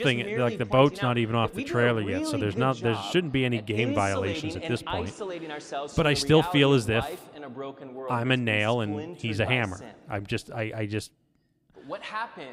Like the boat's not even off the trailer yet, so there's not there shouldn't be any game violations at this point. But I still feel as if I'm a nail and he's a hammer. I'm just I I just